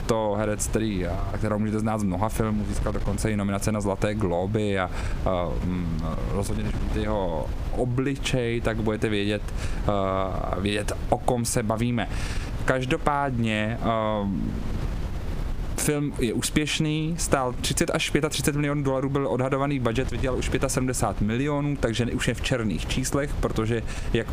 to herec, který, kterou můžete znát z mnoha filmů, získal dokonce i nominace na Zlaté globy a, rozhodně, když uvidíte jeho obličej, tak budete vědět, uh, vědět o kom se bavíme. Každopádně uh, film je úspěšný, stál 30 až 35 milionů dolarů, byl odhadovaný budget, viděl už 75 milionů, takže už je v černých číslech, protože jak